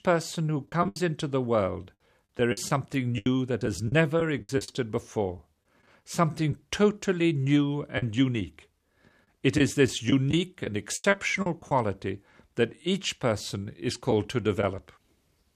person who comes into the world, there is something new that has never existed before, something totally new and unique. It is this unique and exceptional quality that each person is called to develop.